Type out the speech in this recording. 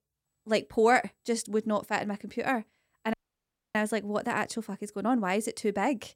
like port just would not fit in my computer and i was like what the actual fuck is going on why is it too big